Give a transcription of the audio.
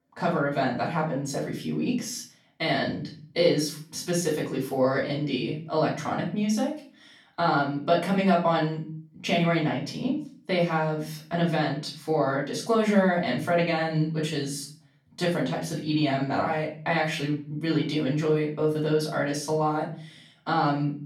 cover event that happens every few weeks and is specifically for indie electronic music. Um, but coming up on January nineteenth, they have an event for Disclosure and Fred Again, which is different types of EDM that I—I I actually really do enjoy both of those artists a lot. Um,